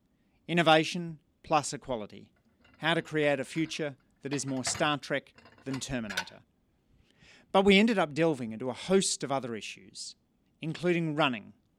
Innovation plus equality: how to create a future that is more Star Trek than Terminator. But we ended up delving into a host of other issues, including running,